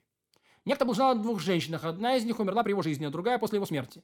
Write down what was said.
Некто был двух женщинах. Одна из них умерла при его жизни, а другая после его смерти.